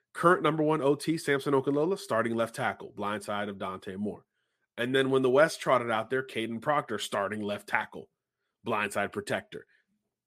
current number 1 OT Samson Okolola starting left tackle, blind side of Dante Moore. And then when the west trotted out there, Caden Proctor starting left tackle, blind side protector.